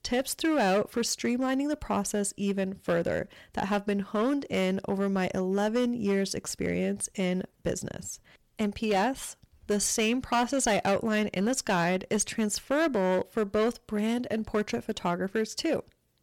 tips throughout for streamlining the process even further that have been honed in over my 11 years' experience in business. And P.S., the same process I outline in this guide is transferable for both brand and portrait photographers, too.